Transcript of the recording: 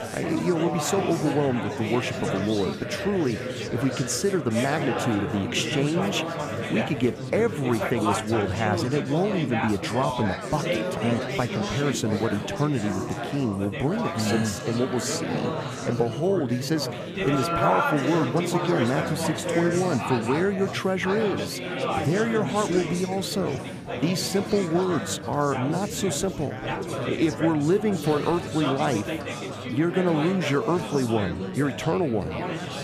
I, you know, we'll be so overwhelmed with the worship of the Lord. But truly, if we consider the magnitude of the exchange, we could give everything this world has, and it won't even be a drop in the bucket right. by comparison to what eternity with the King will bring us, and, and what we'll see and behold. He says in this powerful word once again, Matthew six twenty one: For where your treasure is. There, your heart will be also. These simple words are not so simple. If we're living for an earthly life, you're going to lose your earthly one, your eternal one.